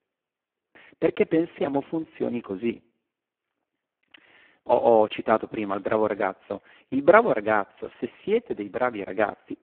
perché pensiamo funzioni così. Ho, ho citato prima il bravo ragazzo, il bravo ragazzo se siete dei bravi ragazzi